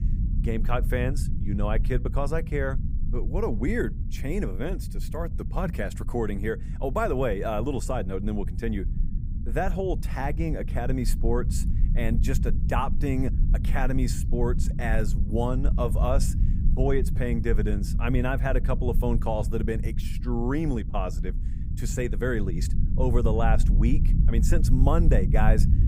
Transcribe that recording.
Gamecock fans, you know I kid because I care. But what a weird chain of events to start the podcast recording here. Oh, by the way, a uh, little side note, and then we'll continue. That whole tagging Academy Sports and just adopting Academy Sports as one of us. Boy, it's paying dividends. I mean, I've had a couple of phone calls that have been extremely positive, to say the very least, over the last week. I mean, since Monday, guys.